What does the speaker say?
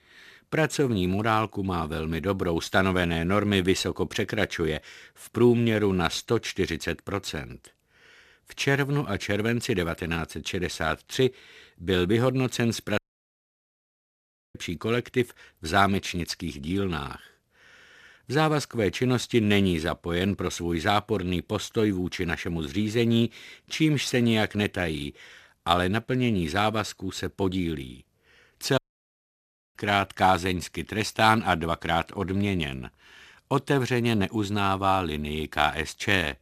Pracovní morálku má velmi dobrou, stanovené normy vysoko překračuje, v průměru na 140 V červnu a červenci 1963 byl vyhodnocen s pracovní nejlepší kolektiv v zámečnických dílnách v závazkové činnosti není zapojen pro svůj záporný postoj vůči našemu zřízení, čímž se nijak netají, ale naplnění závazků se podílí. Celkem desetkrát kázeňsky trestán a dvakrát odměněn. Otevřeně neuznává linii KSČ.